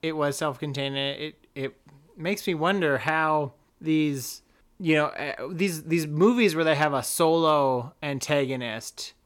it was self-contained. It it makes me wonder how these. You know these these movies where they have a solo antagonist,